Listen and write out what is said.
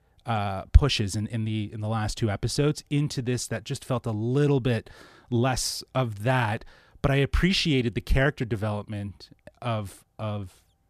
Uh, pushes in, in the in the last two episodes into this that just felt a little bit less of that. but I appreciated the character development of of